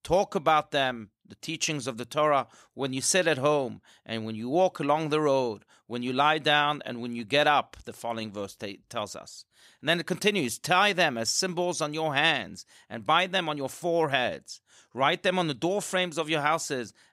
Talk about them, the teachings of the Torah, when you sit at home, and when you walk along the road, when you lie down, and when you get up, the following verse t- tells us. And then it continues, Tie them as symbols on your hands, and bind them on your foreheads. Write them on the door frames of your houses,